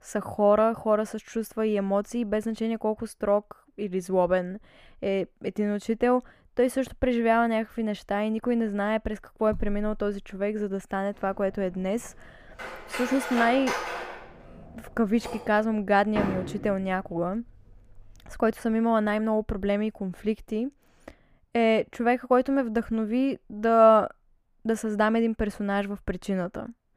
са хора, хора с чувства и емоции, без значение колко строг или злобен е един учител, той също преживява някакви неща и никой не знае през какво е преминал този човек, за да стане това, което е днес. Всъщност най-в кавички казвам гадния ми учител някога, с който съм имала най-много проблеми и конфликти, е човека, който ме вдъхнови да, да създам един персонаж в причината.